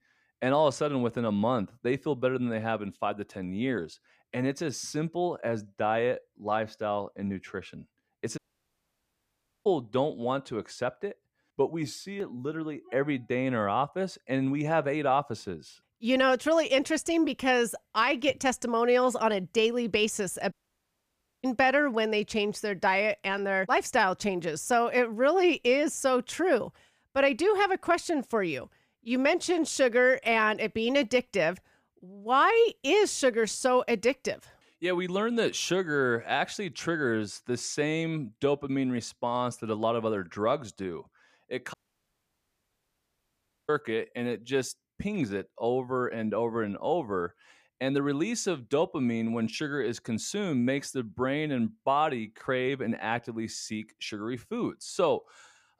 And all of a sudden, within a month, they feel better than they have in five to 10 years. And it's as simple as diet, lifestyle, and nutrition. It's People don't want to accept it, but we see it literally every day in our office, and we have eight offices. You know, it's really interesting because I get testimonials on a daily basis about feeling better when they change their diet and their lifestyle changes. So it really is so true. But I do have a question for you. You mentioned sugar and it being addictive. Why is sugar so addictive? Yeah, we learned that sugar actually triggers the same dopamine response that a lot of other drugs do, it causes circuit and it just Pings it over and over and over. And the release of dopamine when sugar is consumed makes the brain and body crave and actively seek sugary foods. So,